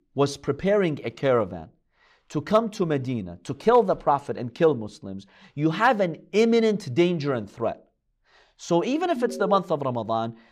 was preparing a caravan to come to Medina to kill the Prophet and kill Muslims, you have an imminent danger and threat. So, even if it's the month of Ramadan,